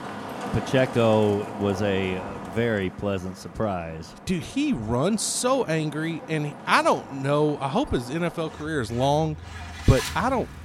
Pacheco was a very pleasant surprise. Dude, he runs so angry. And he, I don't know. I hope his NFL career is long, but I don't.